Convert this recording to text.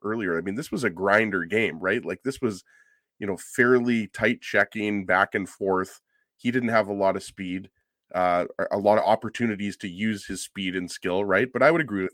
earlier i mean this was a grinder game right like this was you know fairly tight checking back and forth he didn't have a lot of speed uh, a lot of opportunities to use his speed and skill right but i would agree